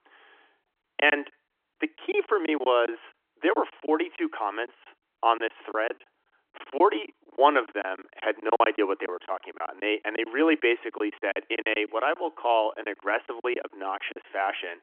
And the key for me was there were 42 comments on this thread. 41 of them had no idea what they were talking about and they and they really basically said in a what I will call an aggressively obnoxious fashion